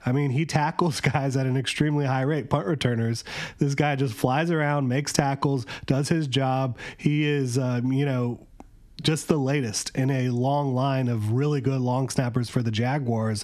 I mean, he tackles guys at an extremely high rate, punt returners. This guy just flies around, makes tackles, does his job. He is, uh, you know, just the latest in a long line of really good long snappers for the Jaguars.